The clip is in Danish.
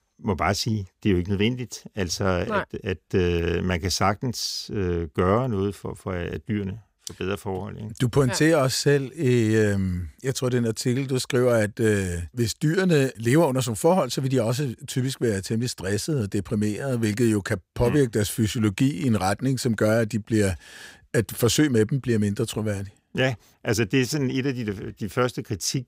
må bare sige Det er jo ikke nødvendigt altså, Nej. At, at øh, man kan sagtens øh, Gøre noget for, for at dyrene bedre forhold. Ikke? Du pointerer også selv i, øh, jeg tror, det er en artikel, du skriver, at øh, hvis dyrene lever under sådan forhold, så vil de også typisk være temmelig stressede og deprimerede, hvilket jo kan påvirke mm. deres fysiologi i en retning, som gør, at de bliver, at forsøg med dem bliver mindre troværdige. Ja, altså det er sådan et af de, de første